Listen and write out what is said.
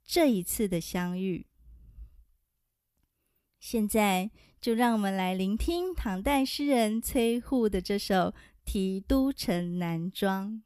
这一次的相遇。现在就让我们来聆听唐代诗人崔护的这首《题都城南庄